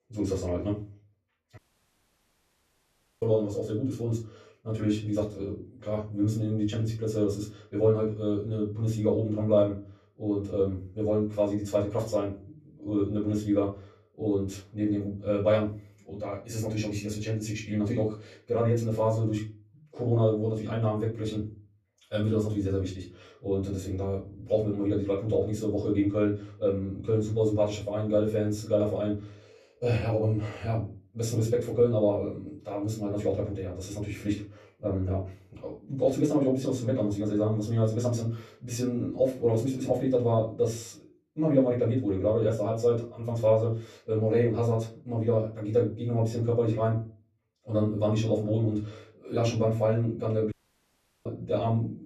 so ist das dann halt ne ähm, verloren was auch sehr gut ist für uns natürlich wie gesagt äh, klar wir müssen in die Champions League Plätze das ist wir wollen halt äh, in der Bundesliga oben dran bleiben und ähm, wir wollen quasi die zweite Kraft sein äh, in der Bundesliga und neben den äh, Bayern. Und da ist es natürlich schon wichtig, dass wir Champions League spielen. Natürlich auch gerade jetzt in der Phase durch Corona wo natürlich Einnahmen wegbrechen. Ähm, Wäre das natürlich sehr sehr wichtig. Und deswegen da brauchen wir immer wieder die drei Punkte auch nächste Woche gegen Köln. Ähm, Köln super sympathischer Verein, geile Fans, geiler Verein ja aber beim ja, besten Respekt vor Köln aber ähm, da müssen wir halt natürlich auch drei Punkte her das ist natürlich Pflicht ähm, ja aber auch zu gestern habe ich auch ein bisschen was zu meckern muss ich ganz ehrlich sagen was mir also halt gestern ein bisschen bisschen auf, oder was mich so ein bisschen aufgeregt hat war dass immer wieder mal reklamiert wurde gerade erste Halbzeit Anfangsphase äh, Morey und Hazard immer wieder da geht der Gegner mal ein bisschen körperlich rein und dann waren die schon auf dem Boden und ja, schon beim Fallen kam der Blick der Arm